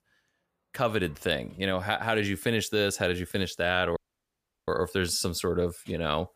coveted thing. You know, how, how did you finish this? How did you finish that? Or, or if there's some sort of, you know,